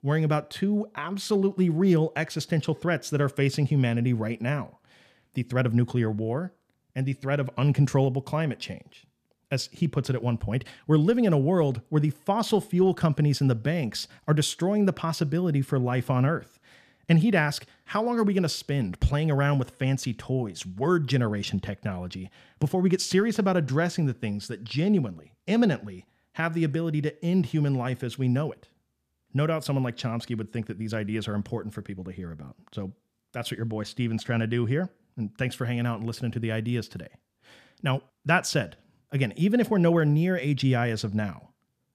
worrying about two absolutely real existential threats that are facing humanity right now the threat of nuclear war and the threat of uncontrollable climate change as he puts it at one point we're living in a world where the fossil fuel companies and the banks are destroying the possibility for life on earth and he'd ask how long are we going to spend playing around with fancy toys word generation technology before we get serious about addressing the things that genuinely eminently have the ability to end human life as we know it no doubt someone like chomsky would think that these ideas are important for people to hear about so that's what your boy steven's trying to do here and thanks for hanging out and listening to the ideas today now that said Again, even if we're nowhere near AGI as of now,